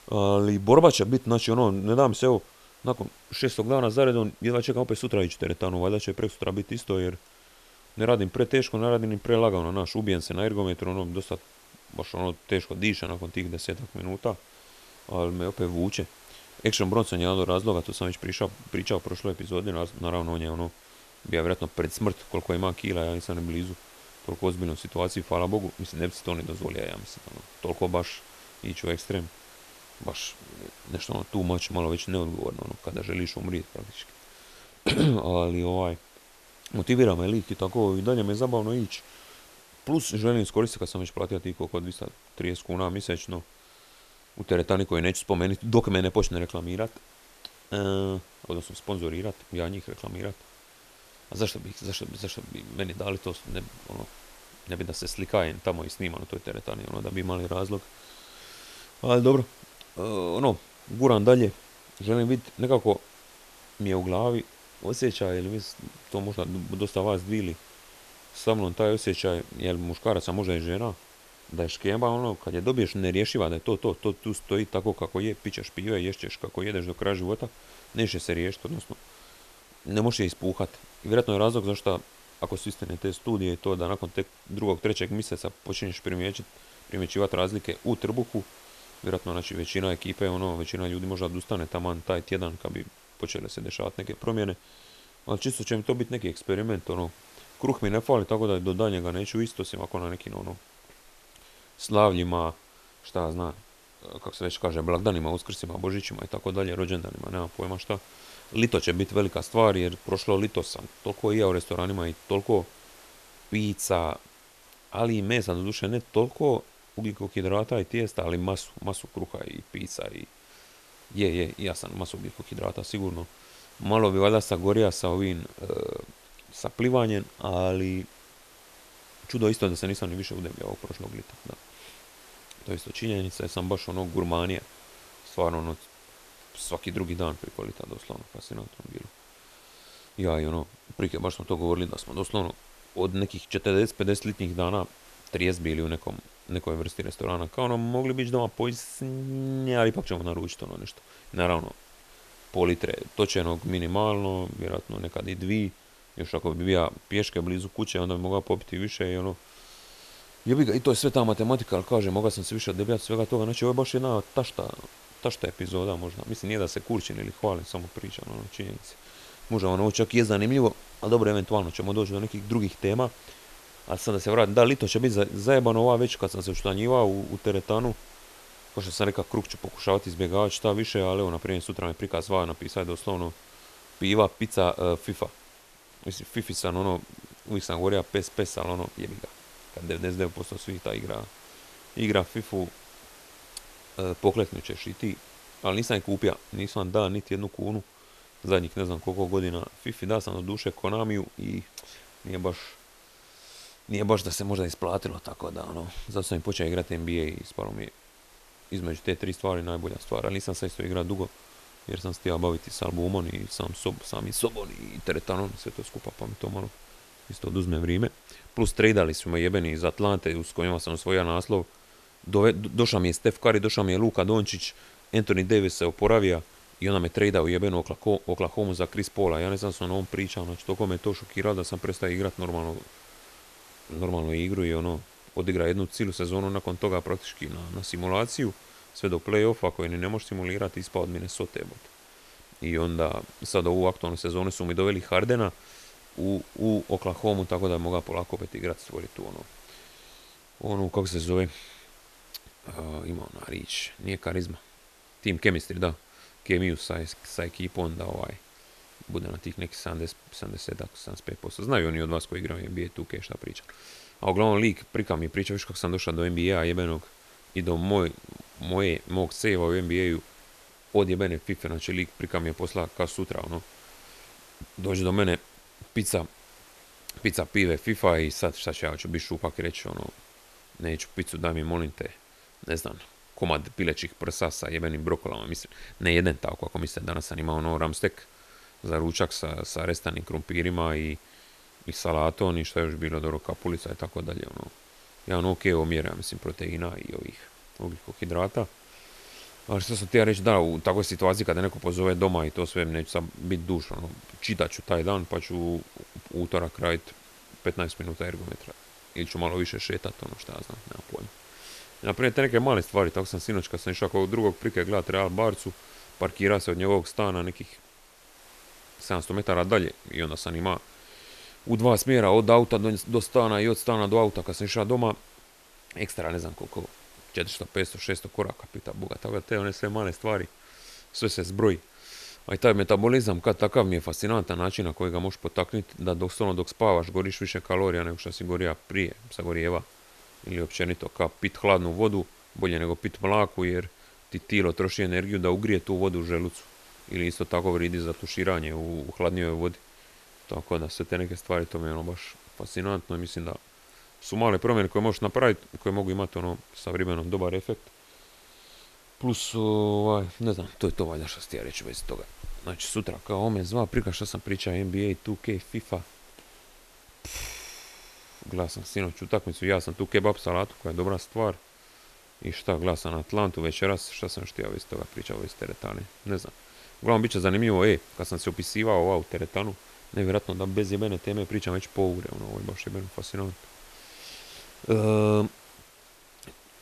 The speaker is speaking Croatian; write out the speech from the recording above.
Ali borba će biti, znači ono, ne dam se evo, nakon šestog dana zaredno, jedva čekam opet sutra ići teretanu, valjda će pre sutra biti isto jer ne radim preteško, ne radim ni pre naš. Znači, ubijem se na ergometru, ono, dosta baš ono teško diša nakon tih desetak minuta ali me opet vuče. Action Bronson je jedan od razloga, to sam već prišao, pričao u prošloj epizodi, naravno on je ono, bio vjerojatno pred smrt, koliko ima kila, ja nisam ni blizu, toliko ozbiljno situaciji, hvala Bogu, mislim, ne bi si to ni dozvolio, ja mislim, ono, toliko baš ići u ekstrem, baš nešto ono, tu mači, malo već neodgovorno, ono, kada želiš umrijeti praktički. ali ovaj, motivira me lik i tako, i dalje me je zabavno ići, plus želim iskoristiti kad sam već platio tijeku oko 230 kuna mjesečno, u teretani koju neću spomenuti dok me ne počne reklamirati, e, odnosno, sponzorirat, ja njih reklamirat. A zašto bi, zašto, zašto bi meni dali to, ne, ono, ne bi da se slikajem tamo i snimam u toj teretani, ono, da bi imali razlog. Ali dobro, e, ono, guram dalje, želim vidjeti, nekako mi je u glavi osjećaj, ili mi to možda d- dosta vas dvili, sa mnom taj osjećaj, jel muškaraca, možda i žena, da je škema ono, kad je dobiješ nerješiva, da je to, to, to, tu stoji tako kako je, pićeš pive, ješćeš kako jedeš do kraja života, neće se riješiti, odnosno, ne možeš je ispuhat. I vjerojatno je razlog zašto, ako su istine te studije, i to da nakon tek drugog, trećeg mjeseca počinješ primjećivati razlike u trbuhu, vjerojatno, znači, većina ekipe, ono, većina ljudi možda odustane taman taj tjedan kad bi počele se dešavati neke promjene, ali čisto će mi to biti neki eksperiment, ono, kruh mi ne fali, tako da do daljnjega neću istosim ako na nekim, ono, slavljima, šta ja znam, kako se već kaže, blagdanima, uskrsima, božićima i tako dalje, rođendanima, nema pojma šta. Lito će biti velika stvar jer prošlo lito sam, tolko i ja u restoranima i toliko pica, ali i mesa, duše, ne toliko ugljikohidrata i tijesta, ali masu, masu kruha i pizza i je, je, ja sam masu ugljikohidrata sigurno. Malo bi valjda sa gorija sa ovim, e, sa plivanjem, ali Čudo isto da se nisam ni više udebljao ovog prošlog lita, da. To isto činjenica je sam baš ono gurmanija. Stvarno ono, svaki drugi dan priko lita doslovno fascinantno mi bilo. Ja i ono, prike baš smo to govorili da smo doslovno od nekih 40-50 litnih dana trije bili u nekom, nekoj vrsti restorana. Kao ono, mogli bić bi doma pojisni, ali ipak ćemo naručiti ono nešto. Naravno, pol litre točenog minimalno, vjerojatno nekad i dvi, još ako bi bio pješke blizu kuće, onda bi mogao popiti više i ono, jebi i to je sve ta matematika, ali kaže, mogao sam se više odebljati svega toga, znači ovo je baš jedna tašta, tašta epizoda možda, mislim nije da se kurčin ili hvalim, samo pričam, ono, činjenici, možda ono, ovo čak je zanimljivo, ali dobro, eventualno ćemo doći do nekih drugih tema, a sad da se vratim, da, Lito će biti zajebano ova već kad sam se učlanjivao u, u teretanu, kao što sam rekao, kruk ću pokušavati izbjegavati šta više, ali evo, na primjer, sutra me prikaz vaja napisaj doslovno piva, pizza, uh, FIFA. Mislim, Fifi sam ono, uvijek sam govorio pes pes, ali ono, ga. Kad 99% svih ta igra, igra Fifu, e, šiti, i ti. Ali nisam je kupio, nisam da niti jednu kunu. Zadnjih ne znam koliko godina Fifi da sam od duše Konamiju i nije baš, nije baš da se možda isplatilo, tako da ono. Zato sam i počeo igrati NBA i spalo mi između te tri stvari najbolja stvar, ali nisam sad isto igrao dugo jer sam htio baviti s albumom i sam sob, sami sobom i, i teretanom i sve to skupa, pa mi to malo isto oduzme vrijeme. Plus tradali su me jebeni iz Atlante s kojima sam osvojio naslov. Do, do, došao mi je Stef Kari, došao mi je Luka Dončić, Anthony Davis se oporavio i onda me tradao u jebenu Oklahoma okla za Chris Paula. Ja ne znam sam na pričao, znači toko me to šokirao da sam prestao igrati normalno, normalnu igru i ono, odigra jednu cilu sezonu nakon toga praktički na, na simulaciju sve do play-offa koje ni ne može simulirati ispa od sote bot. i onda sad ovu aktualnu sezoni su mi doveli Hardena u, u Oklahoma tako da je mogao polako opet igrati stvoriti ono ono kako se zove uh, ima ona rič nije karizma team chemistry da kemiju sa, sa ekipom da ovaj bude na tih neki 77-75%. Znaju oni od vas koji igra u NBA 2K šta priča. A uglavnom lik prika mi je priča više kako sam došao do NBA jebenog i do moj, moje, mog save u NBA-u od jebene FIFA. Znači lik prika mi je posla kao sutra, ono, dođe do mene pizza, pizza, pive, FIFA i sad šta ću ja ću biš upak reći, ono, neću picu da mi molim te, ne znam komad pilećih prsa sa jebenim brokolama, mislim, ne jedem tako, ako mislim, danas sam imao ono, ramstek, za ručak sa, sa restanim krompirima i, i salatom i što je još bilo do roka, kapulica i tako dalje ono ja ono okay omjera mislim proteina i ovih ugljikohidrata ali što sam te ja reći da u takvoj situaciji kada neko pozove doma i to sve neću sam biti dušo ono, čitat ću taj dan pa ću utorak 15 minuta ergometra ili ću malo više šetat ono što ja znam nema pojma Naprimjer, te neke male stvari, tako sam sinoć, kad sam išao kod drugog prike gledat Real Barcu, parkira se od njegovog stana nekih 700 metara dalje i onda sam imao u dva smjera, od auta do stana i od stana do auta. Kad sam išao doma, ekstra ne znam koliko, 400, 500, 600 koraka pita. Boga toga te, one sve male stvari, sve se zbroji. A i taj metabolizam kad takav mi je fascinantan način na koji ga možeš potaknuti, da dok stvarno dok spavaš goriš više kalorija nego što si gori ja prije, sagorijeva ili općenito ka, pit hladnu vodu, bolje nego pit mlaku, jer ti tilo troši energiju da ugrije tu vodu u želucu ili isto tako vridi za tuširanje u, hladnoj hladnijoj vodi. Tako da sve te neke stvari to mi je ono baš fascinantno i mislim da su male promjene koje možeš napraviti, koje mogu imati ono sa vremenom dobar efekt. Plus, ovaj, ne znam, to je to valjda što ste ja reći bez toga. Znači sutra kao ome zva prika što sam pričao NBA 2K FIFA. Gledam sinoć utakmicu takmicu, ja sam tu kebab salatu koja je dobra stvar. I šta, gledao na Atlantu već raz, šta sam štio iz toga pričao s teretane, ne znam. Uglavnom, bit će zanimljivo, e, kad sam se opisivao ova u teretanu, nevjerojatno da bez jebene teme pričam već po ure, ono, ovo je baš jebeno fascinantno. E,